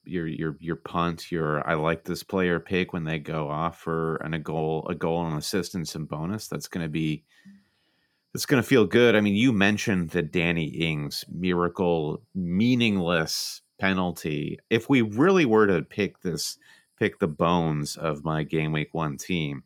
your your your punt. Your I like this player pick when they go off for an, a goal, a goal and an assistance and bonus. That's going to be. It's going to feel good. I mean, you mentioned the Danny Ing's miracle meaningless penalty. If we really were to pick this, pick the bones of my game week one team.